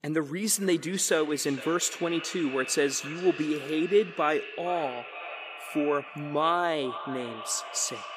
And the reason they do so is in verse 22 where it says, You will be hated by all for my name's